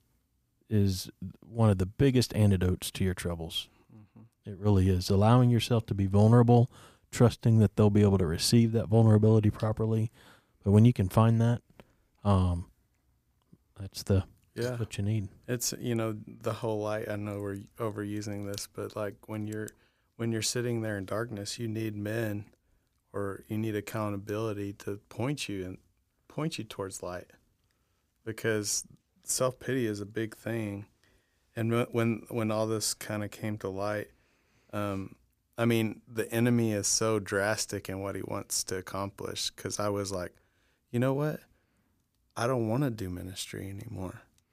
is one of the biggest antidotes to your troubles mm-hmm. it really is allowing yourself to be vulnerable trusting that they'll be able to receive that vulnerability properly but when you can find that um, that's the yeah. that's what you need it's you know the whole light i know we're overusing this but like when you're when you're sitting there in darkness you need men or you need accountability to point you in Point you towards light, because self pity is a big thing. And when when all this kind of came to light, um, I mean the enemy is so drastic in what he wants to accomplish. Because I was like, you know what? I don't want to do ministry anymore.